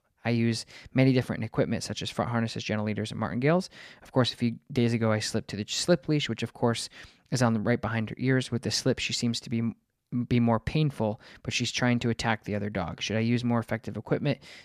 I use many different equipment such as front harnesses, gentle leaders, and martingales. Of course, a few days ago I slipped to the slip leash, which of course is on the right behind her ears with the slip. She seems to be be more painful, but she's trying to attack the other dog. Should I use more effective equipment